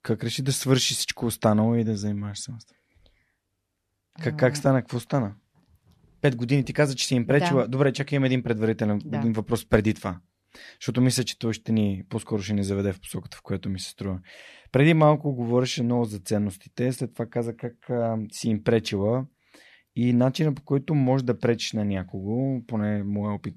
как реши да свърши всичко останало и да занимаваш само това? Как, а... как стана? Какво стана? Пет години ти каза, че си им пречила. Да. Добре, чакай, имам един предварителен един да. въпрос преди това. Защото мисля, че той ще ни по-скоро ще ни заведе в посоката, в която ми се струва. Преди малко говореше много за ценностите. След това каза как а, си им пречила и начина по който можеш да пречиш на някого, поне моя опит